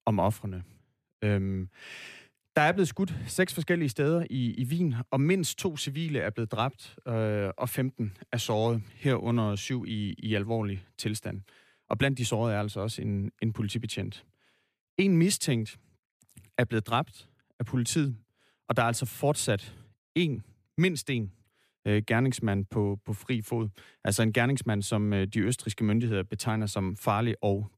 øh, offrene. Om øhm, der er blevet skudt seks forskellige steder i, i Wien, og mindst to civile er blevet dræbt, øh, og 15 er sårede, herunder syv i, i alvorlig tilstand. Og blandt de sårede er altså også en, en politibetjent. En mistænkt er blevet dræbt af politiet, og der er altså fortsat en, mindst en øh, gerningsmand på, på fri fod. Altså en gerningsmand, som øh, de østriske myndigheder betegner som farlig og